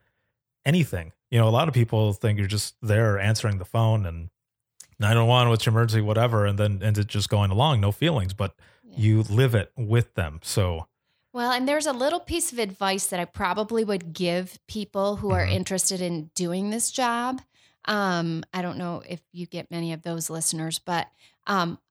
anything you know a lot of people think you're just there answering the phone and 911 with your emergency whatever and then and it's just going along no feelings but yeah. you live it with them so Well and there's a little piece of advice that I probably would give people who mm-hmm. are interested in doing this job um, I don't know if you get many of those listeners but um